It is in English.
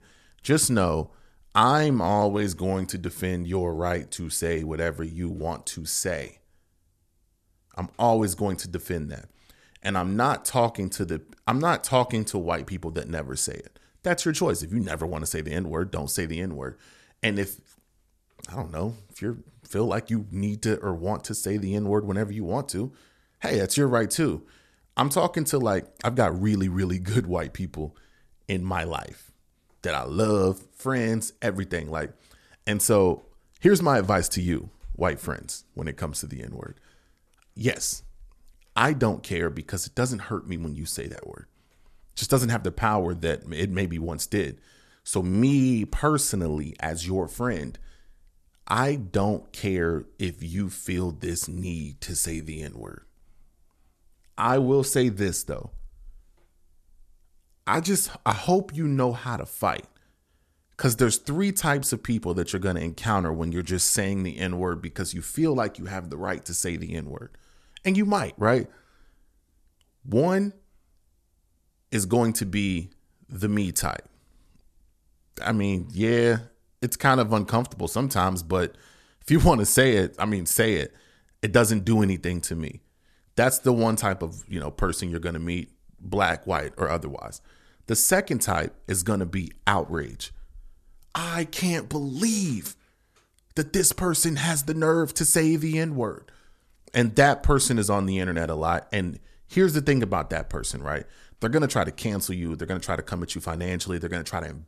just know i'm always going to defend your right to say whatever you want to say i'm always going to defend that and i'm not talking to the i'm not talking to white people that never say it that's your choice if you never want to say the n word don't say the n word and if i don't know if you feel like you need to or want to say the n word whenever you want to hey that's your right too i'm talking to like i've got really really good white people in my life that i love friends everything like and so here's my advice to you white friends when it comes to the n word yes i don't care because it doesn't hurt me when you say that word it just doesn't have the power that it maybe once did so me personally as your friend i don't care if you feel this need to say the n word i will say this though i just i hope you know how to fight because there's three types of people that you're going to encounter when you're just saying the n word because you feel like you have the right to say the n word and you might, right? One is going to be the me type. I mean, yeah, it's kind of uncomfortable sometimes, but if you want to say it, I mean, say it, it doesn't do anything to me. That's the one type of you know person you're gonna meet, black, white, or otherwise. The second type is gonna be outrage. I can't believe that this person has the nerve to say the N-word. And that person is on the internet a lot. And here's the thing about that person, right? They're gonna try to cancel you. They're gonna try to come at you financially. They're gonna try to